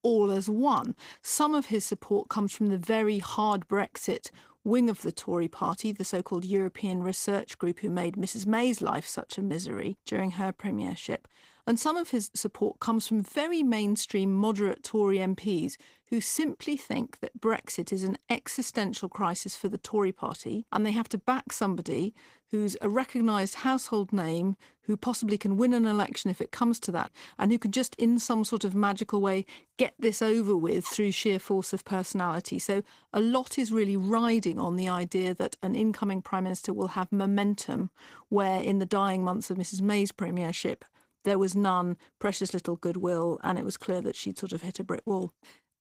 all as one. Some of his support comes from the very hard Brexit wing of the Tory party, the so called European Research Group, who made Mrs May's life such a misery during her premiership and some of his support comes from very mainstream moderate Tory MPs who simply think that Brexit is an existential crisis for the Tory party and they have to back somebody who's a recognised household name who possibly can win an election if it comes to that and who can just in some sort of magical way get this over with through sheer force of personality so a lot is really riding on the idea that an incoming prime minister will have momentum where in the dying months of Mrs May's premiership there was none precious little goodwill and it was clear that she'd sort of hit a brick wall